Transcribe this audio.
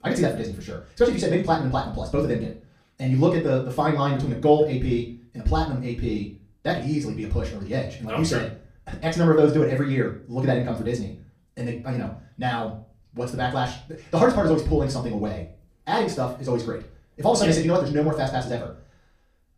I could see that for Disney for sure. Especially if you said maybe Platinum and Platinum Plus, both of them get it. And you look at the the fine line between a Gold AP. In a platinum AP, that could easily be a push over the edge. And like oh, you said, sure. X number of those do it every year. Look at that income for Disney. And they, you know, now what's the backlash? The hardest part is always pulling something away. Adding stuff is always great. If all of a sudden yeah. they said, you know what, there's no more fast passes ever.